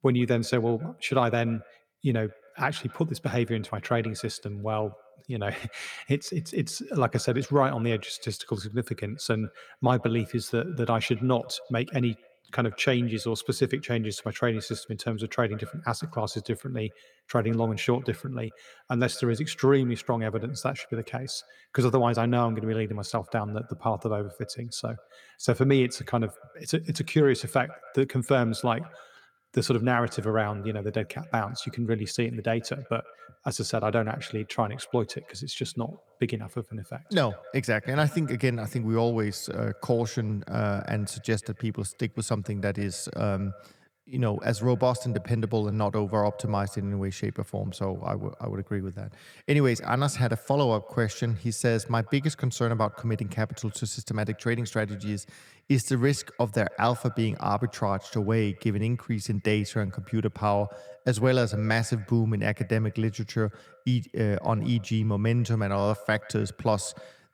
when you then say well should i then you know actually put this behavior into my trading system well you know it's it's it's like i said it's right on the edge of statistical significance and my belief is that that i should not make any kind of changes or specific changes to my trading system in terms of trading different asset classes differently, trading long and short differently, unless there is extremely strong evidence that should be the case. Because otherwise I know I'm gonna be leading myself down the, the path of overfitting. So so for me it's a kind of it's a it's a curious effect that confirms like the sort of narrative around you know the dead cat bounce you can really see it in the data but as i said i don't actually try and exploit it because it's just not big enough of an effect no exactly and i think again i think we always uh, caution uh, and suggest that people stick with something that is um you know, as robust and dependable and not over-optimized in any way, shape or form. So I, w- I would agree with that. Anyways, Anas had a follow-up question. He says, my biggest concern about committing capital to systematic trading strategies is the risk of their alpha being arbitraged away given increase in data and computer power as well as a massive boom in academic literature e- uh, on EG momentum and other factors plus